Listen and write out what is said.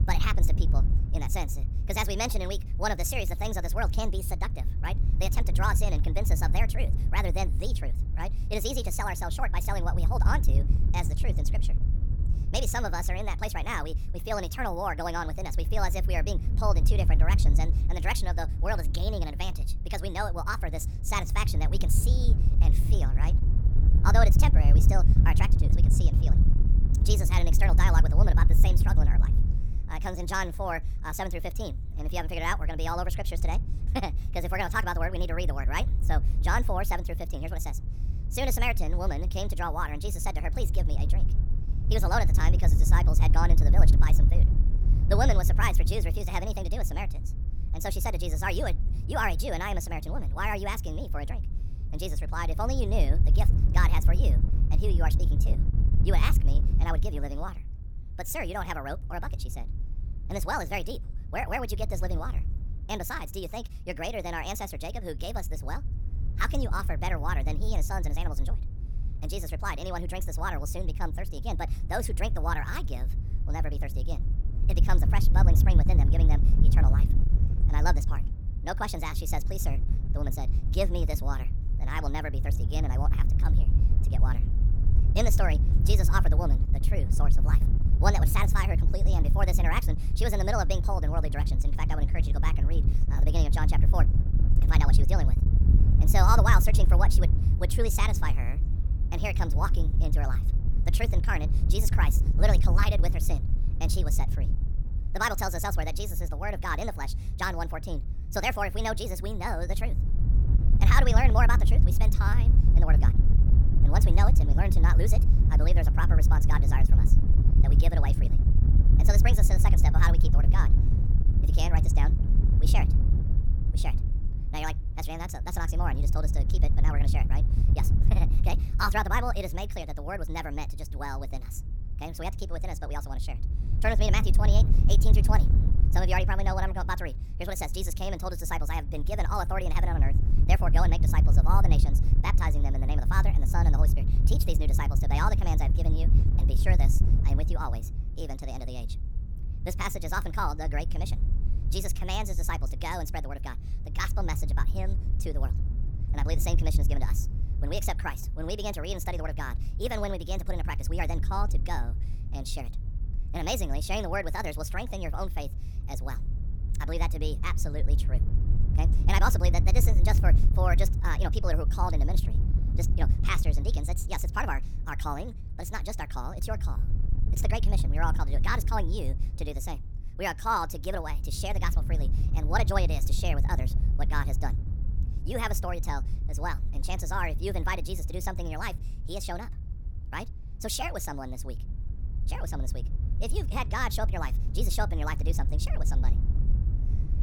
but it happens to people in that sense. Because, as we mentioned in week one of this series, the things of this world can be seductive, right? They attempt to draw us in and convince us of their truth rather than the truth, right? It is easy to sell ourselves short by selling what we hold on to as the truth in Scripture maybe some of us are in that place right now we, we feel an eternal war going on within us we feel as if we are being pulled in two different directions and, and the direction of the world is gaining an advantage because we know it will offer this satisfaction that we can see and feel right although it is temporary we still are attracted to it because we can see and feel it jesus had an external dialogue with a woman about this same struggle in her life uh, it comes in John 4, uh, 7 through 15. And if you haven't figured it out, we're going to be all over scriptures today. Because if we're going to talk about the word, we need to read the word, right? So, John 4, 7 through 15. Here's what it says Soon a Samaritan woman came to draw water, and Jesus said to her, Please give me a drink. He was alone at the time because his disciples had gone into the village to buy some food. The woman was surprised, for Jews refused to have anything to do with Samaritans and so she said to jesus are you a you are a jew and i am a samaritan woman why are you asking me for a drink and jesus replied if only you knew the gift god has for you and who you are speaking to you would ask me and i would give you living water. but sir you don't have a rope or a bucket she said and this well is very deep where, where would you get this living water and besides do you think you're greater than our ancestor jacob who gave us this well. How can you offer better water than he and his sons and his animals enjoyed? And Jesus replied, Anyone who drinks this water will soon become thirsty again, but those who drink the water I give will never be thirsty again. It becomes a fresh, bubbling spring within them, giving them eternal life. And I love this part. No questions asked, she says, Please, sir, the woman said, give me this water, then I will never be thirsty again, and I won't have to come here to get water in the story jesus offered the woman the true source of life one that would satisfy her completely and before this interaction she was in the middle of being pulled in worldly directions and in fact i would encourage you to go back and read uh, the beginning of john chapter 4 and find out what she was dealing with and so all the while searching for what she would would truly satisfy her and here it comes walking into her life the truth incarnate jesus christ literally collided with her sin and she was set free the bible tells us elsewhere that jesus is the word of god in the flesh john 1.14 so therefore if we know jesus we know the truth and how do we learn more about the truth we spend time in the word of god and once we know it and we learn to not lose it i believe there is a proper response god desires from us that we give it away freely and so this brings us to the second step of how do we keep the word of god if you can write this down we share it. We share it. Now you're like, Pastor Dan, that's a that's an oxymoron. You just told us to keep it, but now we're gonna share it, right? Yes. okay. All throughout the Bible it is made clear that the word was never meant to just dwell within us. Okay, so we have to keep it within us, but we also want to share it. Turn with me to Matthew twenty eight, eighteen through twenty. Some of you already probably know what I'm about to read. Here's what it says Jesus came and told his disciples, I have been given all authority in heaven and on earth. Therefore, go and make disciples of all the nations, baptizing them in the name of the Father, and the Son, and the Holy Spirit. Teach these new disciples to obey all the commands I have given you, and be sure of this I am with you always, even to the end of the age. This passage is often called the Great Commission. Jesus commands his disciples to go and spread the word of God, the gospel message about him to the world. And I believe the same commission is given to us. When we accept Christ, when we begin to read and study the word of God, even when we begin to put into practice, we are then called to go and share it. And amazingly, sharing the word with others will strengthen your own faith as well. I believe that to be absolutely true. Okay? And I've also believe that, that this isn't just for for just uh, you know, people that are, who are called into ministry, just, you know, pastors and deacons. That's yes, it's part of our our calling. But it's not just our call. It's your call. It's the Great Commission. We are all called to do it. God is calling you to do the same. We are called to give it away, to share the gospel freely. And what a joy it is to share with others what God has done. You have a story to tell as well. And chances are, if you've invited Jesus to do something in your life, he has shown up, right? So share it with someone this week. Share it with someone this week. If you've had God show up in your life, Jesus show up in your life to do something, share it with somebody.